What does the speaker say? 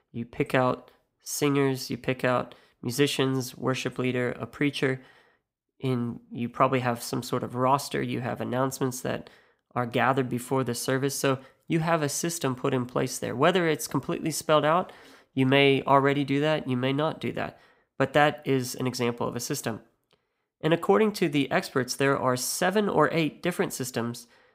you pick out singers you pick out musicians worship leader a preacher and you probably have some sort of roster you have announcements that are gathered before the service, so you have a system put in place there. Whether it's completely spelled out, you may already do that, you may not do that, but that is an example of a system. And according to the experts, there are seven or eight different systems